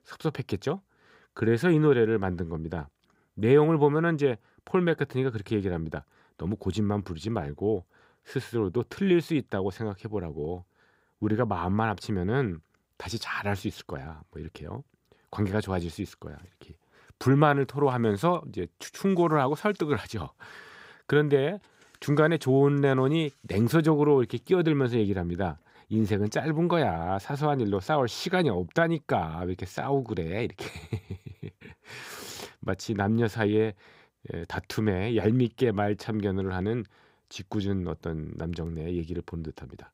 섭섭했겠죠? 그래서 이 노래를 만든 겁니다. 내용을 보면은 이제 폴맥커트이가 그렇게 얘기를 합니다. 너무 고집만 부르지 말고 스스로도 틀릴 수 있다고 생각해 보라고 우리가 마음만 합치면은 다시 잘할 수 있을 거야. 뭐 이렇게요. 관계가 좋아질 수 있을 거야. 이렇게 불만을 토로하면서 이제 충고를 하고 설득을 하죠. 그런데 중간에 좋은 레논이 냉소적으로 이렇게 끼어들면서 얘기를 합니다. 인생은 짧은 거야. 사소한 일로 싸울 시간이 없다니까 왜 이렇게 싸우그래? 이렇게 마치 남녀 사이에 다툼에 얄미게 말참견을 하는 직구준 어떤 남정네 얘기를 본 듯합니다.